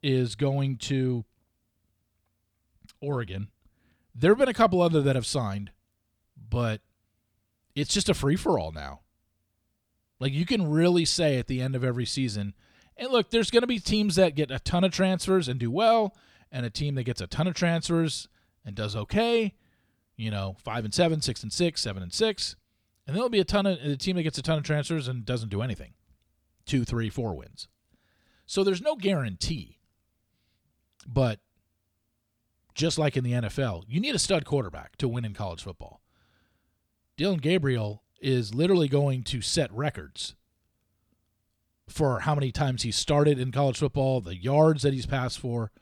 is going to Oregon. There have been a couple other that have signed, but it's just a free for all now. Like you can really say at the end of every season, and look, there's gonna be teams that get a ton of transfers and do well, and a team that gets a ton of transfers and does okay, you know, five and seven, six and six, seven and six, and there'll be a ton of the team that gets a ton of transfers and doesn't do anything. Two, three, four wins so there's no guarantee but just like in the nfl you need a stud quarterback to win in college football dylan gabriel is literally going to set records for how many times he started in college football the yards that he's passed for